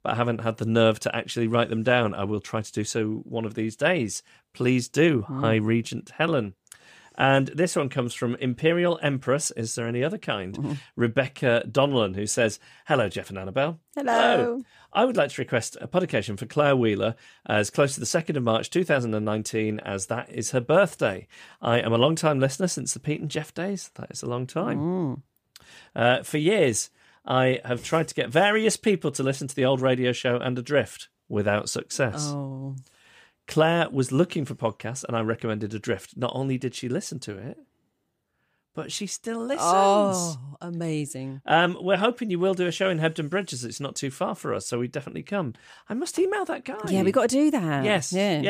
but i haven't had the nerve to actually write them down i will try to do so one of these days please do mm-hmm. hi regent helen and this one comes from Imperial Empress. Is there any other kind, mm-hmm. Rebecca donnellan who says hello, Jeff and Annabelle. Hello. hello. I would like to request a publication for Claire Wheeler as close to the second of March, two thousand and nineteen, as that is her birthday. I am a long time listener since the Pete and Jeff days. That is a long time. Mm. Uh, for years, I have tried to get various people to listen to the old radio show and adrift without success. Oh. Claire was looking for podcasts and I recommended Adrift. Not only did she listen to it, but she still listens. Oh, amazing. Um, we're hoping you will do a show in Hebden Bridges. It's not too far for us, so we definitely come. I must email that guy. Yeah, we've got to do that. Yes. Yeah.